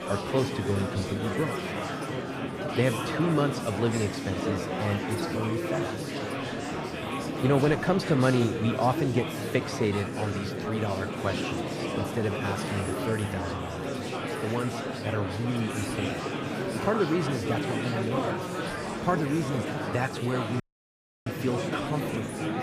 are close to going completely broke. They have two months of living expenses and it's going fast. You know, when it comes to money, we often get fixated on these $3 questions instead of asking the $30,000 questions, the ones that are really important. And part of the reason is that's what we know. Part of the reason is that's where we feel comfortable.